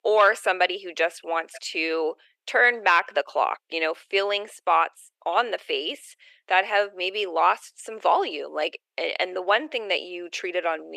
or somebody who just wants to turn back the clock, you know, filling spots on the face that have maybe lost some volume. Like and the one thing that you treated on